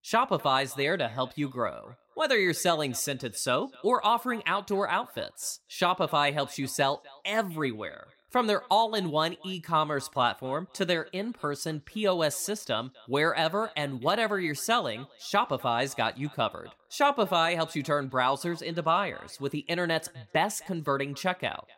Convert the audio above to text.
Shopify's there to help you grow, whether you're selling scented soap or offering outdoor outfits. Shopify helps you sell everywhere. From their all in one e commerce platform to their in person POS system, wherever and whatever you're selling, Shopify's got you covered. Shopify helps you turn browsers into buyers with the internet's best converting